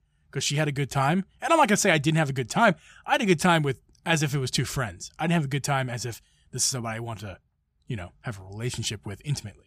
because she had a good time. And I'm not gonna say I didn't have a good time. I had a good time with as if it was two friends. I didn't have a good time as if this is somebody I want to, you know, have a relationship with intimately.